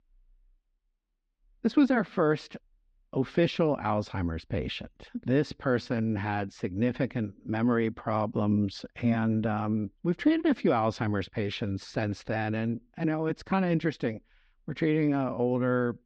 This was our first official alzheimer's patient this person had significant memory problems and um, we've treated a few alzheimer's patients since then and i know it's kind of interesting we're treating an older